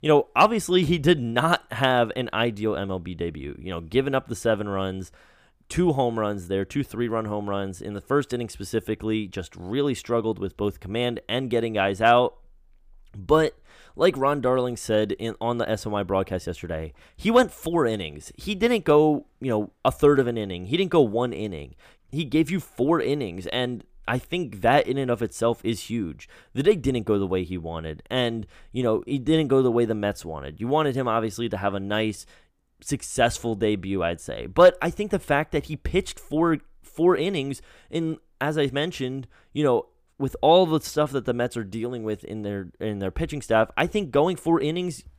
You know, obviously he did not have an ideal MLB debut. You know, giving up the seven runs, two home runs there, two three-run home runs in the first inning specifically, just really struggled with both command and getting guys out but like ron darling said in, on the smi broadcast yesterday he went four innings he didn't go you know a third of an inning he didn't go one inning he gave you four innings and i think that in and of itself is huge the dig didn't go the way he wanted and you know it didn't go the way the mets wanted you wanted him obviously to have a nice successful debut i'd say but i think the fact that he pitched four four innings and in, as i mentioned you know with all the stuff that the Mets are dealing with in their in their pitching staff, I think going four innings